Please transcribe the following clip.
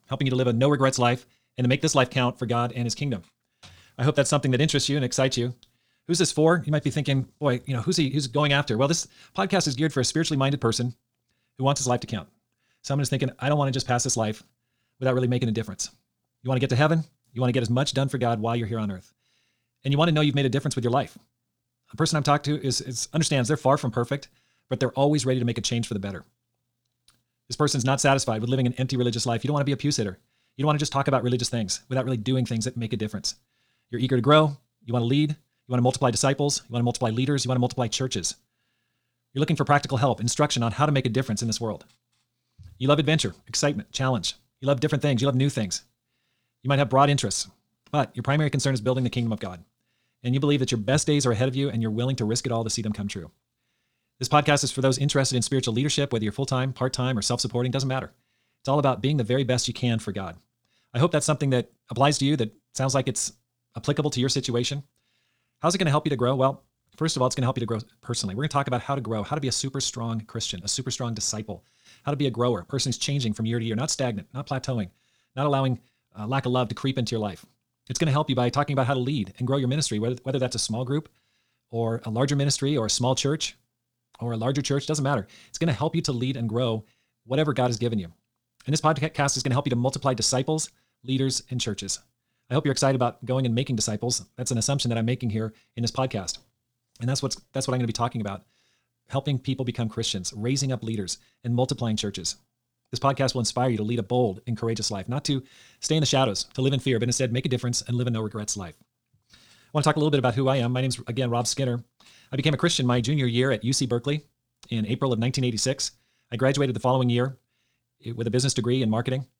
helping you to live a no regrets life and to make this life count for god and his kingdom i hope that's something that interests you and excites you who's this for you might be thinking boy you know who's he who's going after well this podcast is geared for a spiritually minded person who wants his life to count someone who's thinking i don't want to just pass this life without really making a difference you want to get to heaven you want to get as much done for god while you're here on earth and you want to know you've made a difference with your life. A person I'm talked to is, is understands they're far from perfect, but they're always ready to make a change for the better. This person's not satisfied with living an empty religious life. You don't want to be a pew sitter. You don't want to just talk about religious things without really doing things that make a difference. You're eager to grow. You want to lead. You want to multiply disciples. You want to multiply leaders. You want to multiply churches. You're looking for practical help, instruction on how to make a difference in this world. You love adventure, excitement, challenge. You love different things. You love new things. You might have broad interests, but your primary concern is building the kingdom of God. And you believe that your best days are ahead of you and you're willing to risk it all to see them come true. This podcast is for those interested in spiritual leadership, whether you're full time, part time, or self supporting, doesn't matter. It's all about being the very best you can for God. I hope that's something that applies to you. That sounds like it's applicable to your situation. How's it going to help you to grow? Well, first of all, it's going to help you to grow personally. We're going to talk about how to grow, how to be a super strong Christian, a super strong disciple, how to be a grower, a person who's changing from year to year, not stagnant, not plateauing, not allowing a lack of love to creep into your life. It's going to help you by talking about how to lead and grow your ministry, whether, whether that's a small group or a larger ministry or a small church or a larger church, doesn't matter. It's going to help you to lead and grow whatever God has given you. And this podcast is going to help you to multiply disciples, leaders, and churches. I hope you're excited about going and making disciples. That's an assumption that I'm making here in this podcast. And that's what's that's what I'm going to be talking about. Helping people become Christians, raising up leaders, and multiplying churches. This podcast will inspire you to lead a bold and courageous life, not to stay in the shadows, to live in fear, but instead make a difference and live a no-regrets life. I want to talk a little bit about who I am. My name is again Rob Skinner. I became a Christian my junior year at UC Berkeley. In April of 1986. I graduated the following year with a business degree in marketing.